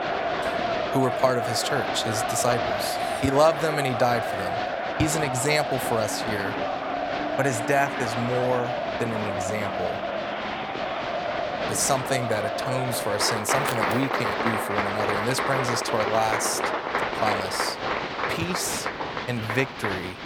who were part of his church, his disciples. He loved them and he died for them. He's an example for us here, but his death is more than an example. It's something that atones for our sins, something that we can't do for one another. And this brings us to our last promise peace and victory